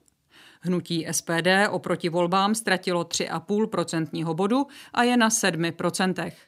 Hnutí SPD oproti volbám ztratilo 3,5% bodu a je na